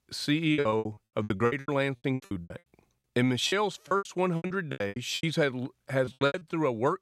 CEO of the Greater Lansing Food Bank. In Michelle's first 100 days, she's had, has led through a